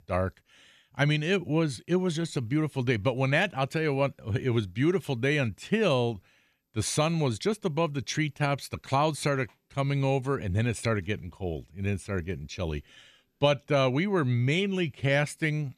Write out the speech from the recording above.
dark. I mean it was it was just a beautiful day, but when that I'll tell you what it was beautiful day until the sun was just above the treetops, the clouds started coming over, and then it started getting cold and then it started getting chilly. But uh, we were mainly casting